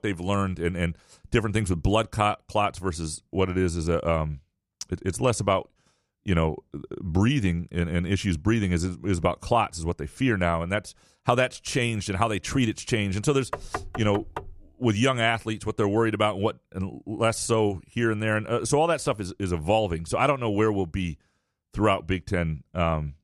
they've learned and and different things with blood clots versus what it is is a um it, it's less about. You know, breathing and, and issues breathing is, is about clots is what they fear now, and that's how that's changed and how they treat it's changed. And so there's, you know, with young athletes, what they're worried about, and what and less so here and there, and uh, so all that stuff is, is evolving. So I don't know where we'll be throughout Big Ten, um,